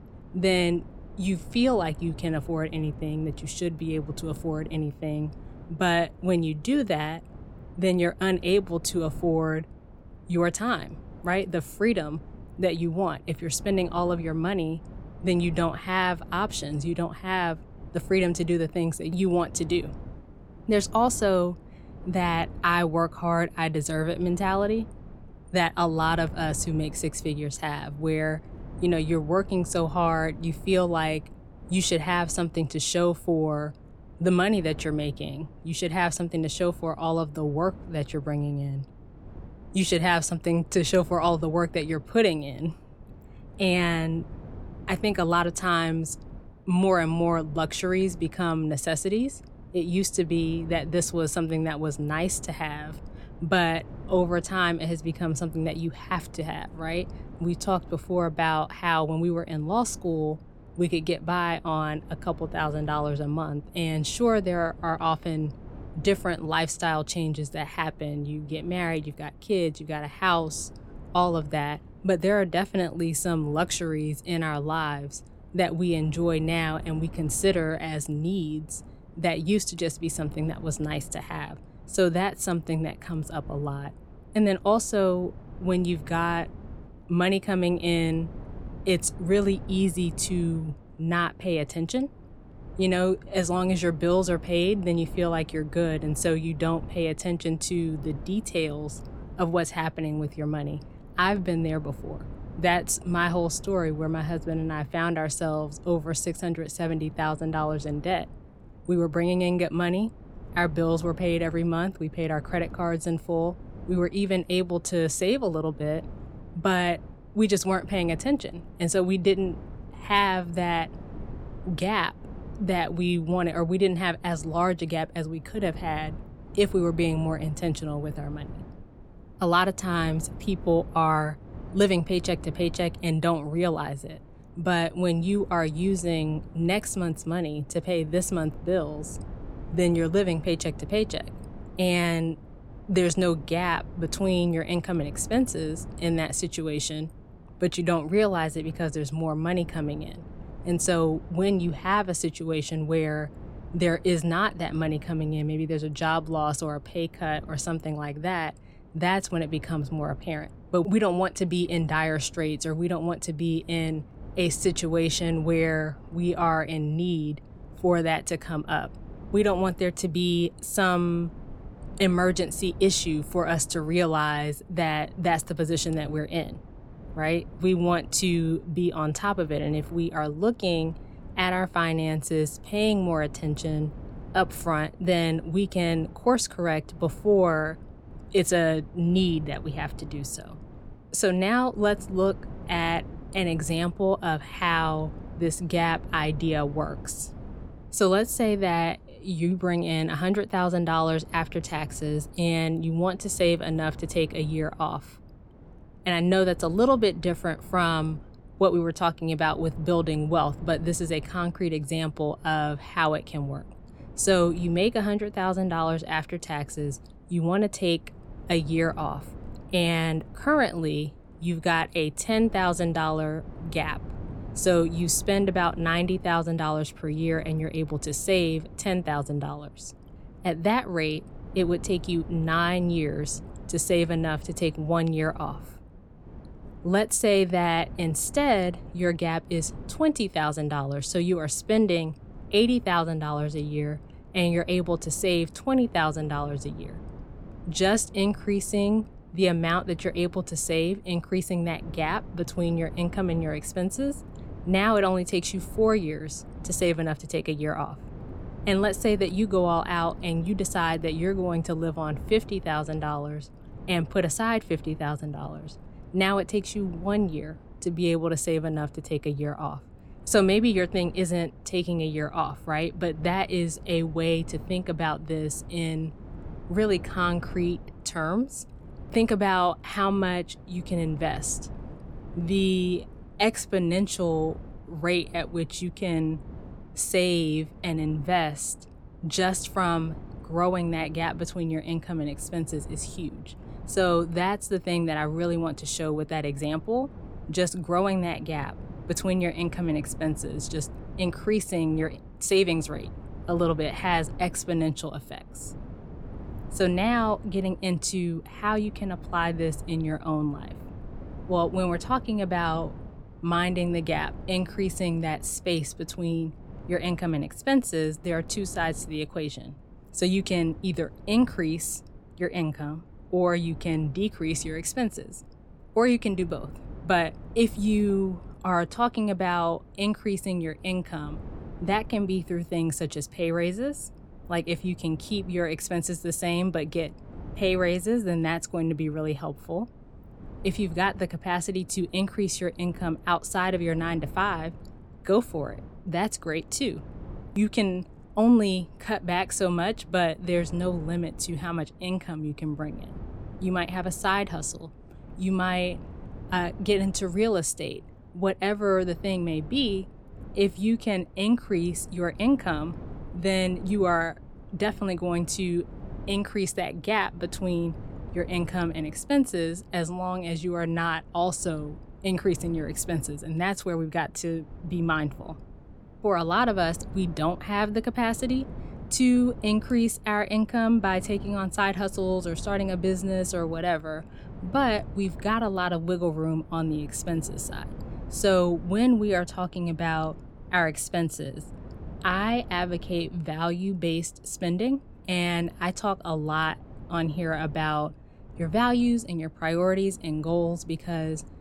then you feel like you can afford anything that you should be able to afford anything. But when you do that, then you're unable to afford your time, right? The freedom that you want. If you're spending all of your money, then you don't have options. You don't have the freedom to do the things that you want to do. There's also that I work hard, I deserve it mentality that a lot of us who make six figures have where, you know, you're working so hard, you feel like you should have something to show for the money that you're making. You should have something to show for all of the work that you're bringing in. You should have something to show for all the work that you're putting in. And I think a lot of times more and more luxuries become necessities. It used to be that this was something that was nice to have, but over time it has become something that you have to have, right? We talked before about how when we were in law school, we could get by on a couple thousand dollars a month. And sure, there are often Different lifestyle changes that happen. You get married, you've got kids, you've got a house, all of that. But there are definitely some luxuries in our lives that we enjoy now and we consider as needs that used to just be something that was nice to have. So that's something that comes up a lot. And then also, when you've got money coming in, it's really easy to not pay attention. You know, as long as your bills are paid, then you feel like you're good. And so you don't pay attention to the details of what's happening with your money. I've been there before. That's my whole story where my husband and I found ourselves over $670,000 in debt. We were bringing in get money. Our bills were paid every month. We paid our credit cards in full. We were even able to save a little bit, but we just weren't paying attention. And so we didn't have that gap. That we wanted, or we didn't have as large a gap as we could have had if we were being more intentional with our money. A lot of times, people are living paycheck to paycheck and don't realize it. But when you are using next month's money to pay this month's bills, then you're living paycheck to paycheck. And there's no gap between your income and expenses in that situation, but you don't realize it because there's more money coming in. And so, when you have a situation where there is not that money coming in, maybe there's a job loss or a pay cut or something like that, that's when it becomes more apparent. But we don't want to be in dire straits or we don't want to be in a situation where we are in need for that to come up. We don't want there to be some emergency issue for us to realize that that's the position that we're in right we want to be on top of it and if we are looking at our finances paying more attention up front then we can course correct before it's a need that we have to do so so now let's look at an example of how this gap idea works so let's say that you bring in $100000 after taxes and you want to save enough to take a year off and I know that's a little bit different from what we were talking about with building wealth, but this is a concrete example of how it can work. So you make $100,000 after taxes, you want to take a year off. And currently, you've got a $10,000 gap. So you spend about $90,000 per year and you're able to save $10,000. At that rate, it would take you nine years to save enough to take one year off. Let's say that instead your gap is $20,000. So you are spending $80,000 a year and you're able to save $20,000 a year. Just increasing the amount that you're able to save, increasing that gap between your income and your expenses, now it only takes you four years to save enough to take a year off. And let's say that you go all out and you decide that you're going to live on $50,000 and put aside $50,000. Now it takes you one year to be able to save enough to take a year off. So maybe your thing isn't taking a year off, right? But that is a way to think about this in really concrete terms. Think about how much you can invest. The exponential rate at which you can save and invest just from growing that gap between your income and expenses is huge. So, that's the thing that I really want to show with that example. Just growing that gap between your income and expenses, just increasing your savings rate a little bit, has exponential effects. So, now getting into how you can apply this in your own life. Well, when we're talking about minding the gap, increasing that space between your income and expenses, there are two sides to the equation. So, you can either increase your income. Or you can decrease your expenses, or you can do both. But if you are talking about increasing your income, that can be through things such as pay raises. Like if you can keep your expenses the same but get pay raises, then that's going to be really helpful. If you've got the capacity to increase your income outside of your nine to five, go for it. That's great too. You can only cut back so much, but there's no limit to how much income you can bring in. You might have a side hustle. You might uh, get into real estate, whatever the thing may be, if you can increase your income, then you are definitely going to increase that gap between your income and expenses as long as you are not also increasing your expenses. And that's where we've got to be mindful. For a lot of us, we don't have the capacity to increase our income by taking on side hustles or starting a business or whatever, but we've got a lot of wiggle room on the expenses side. So, when we are talking about our expenses, I advocate value based spending. And I talk a lot on here about your values and your priorities and goals because.